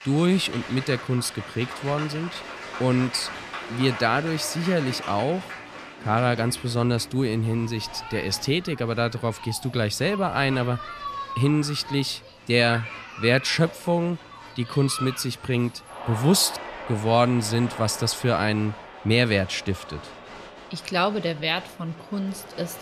durch und mit der Kunst geprägt worden sind und wir dadurch sicherlich auch, Kara ganz besonders du in Hinsicht der Ästhetik, aber darauf gehst du gleich selber ein, aber hinsichtlich der Wertschöpfung, die Kunst mit sich bringt, bewusst geworden sind, was das für einen Mehrwert stiftet. Ich glaube, der Wert von Kunst ist